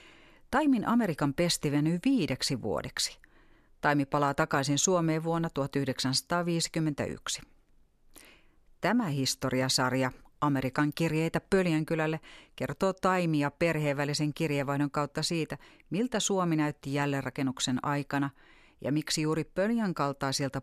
Taimin Amerikan pesti viideksi vuodeksi. Taimi palaa takaisin Suomeen vuonna 1951. Tämä historiasarja Amerikan kirjeitä Pöljänkylälle kertoo Taimi ja perheenvälisen kirjeenvaihdon kautta siitä, miltä Suomi näytti jälleenrakennuksen aikana ja miksi juuri Pöljän kaltaisilta